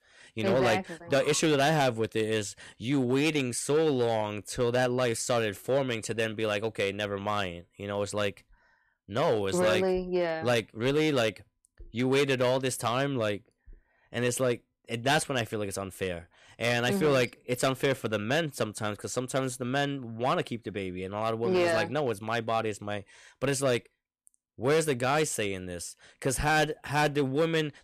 You know, exactly. like the issue that I have with it is you waiting so long till that life started forming to then be like, okay, never mind. You know, it's like, no, it's really? like, yeah. like really, like you waited all this time, like, and it's like. And that's when I feel like it's unfair and I mm-hmm. feel like it's unfair for the men sometimes because sometimes the men want to keep the baby and a lot of women are yeah. like no it's my body it's my but it's like where's the guy saying this because had had the woman